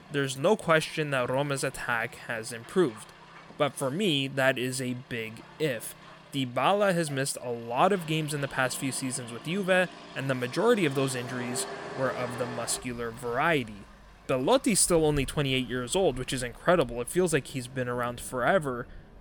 there's no question that Roma's attack has improved. But for me, that is a big if. Dybala has missed a lot of games in the past few seasons with Juve, and the majority of those injuries were of the muscular variety. Bellotti's still only 28 years old, which is incredible. It feels like he's been around forever.